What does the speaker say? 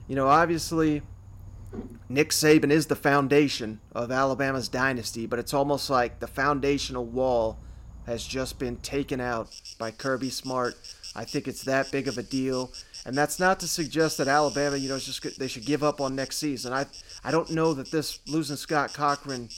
you know obviously Nick Saban is the foundation of Alabama's dynasty, but it's almost like the foundational wall has just been taken out by Kirby Smart. I think it's that big of a deal, and that's not to suggest that Alabama, you know, it's just they should give up on next season. I I don't know that this losing Scott Cochran